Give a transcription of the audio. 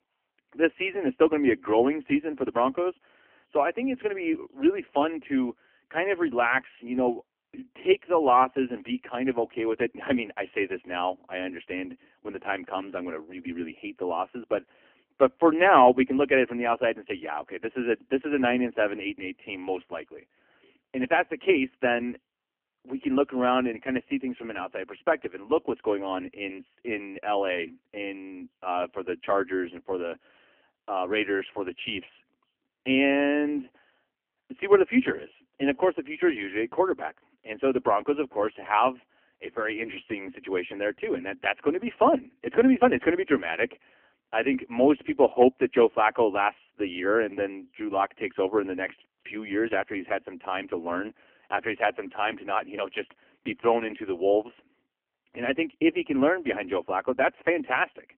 this season is still going to be a growing season for the broncos so i think it's going to be really fun to kind of relax you know take the losses and be kind of okay with it i mean i say this now i understand when the time comes i'm going to really really hate the losses but but for now, we can look at it from the outside and say, "Yeah, okay, this is a this is a nine and seven, eight and eight team, most likely." And if that's the case, then we can look around and kind of see things from an outside perspective and look what's going on in in L.A. in uh, for the Chargers and for the uh, Raiders, for the Chiefs, and see where the future is. And of course, the future is usually a quarterback. And so the Broncos, of course, have a very interesting situation there too. And that, that's going to be fun. It's going to be fun. It's going to be dramatic. I think most people hope that Joe Flacco lasts the year and then Drew Locke takes over in the next few years after he's had some time to learn, after he's had some time to not, you know, just be thrown into the wolves. And I think if he can learn behind Joe Flacco, that's fantastic.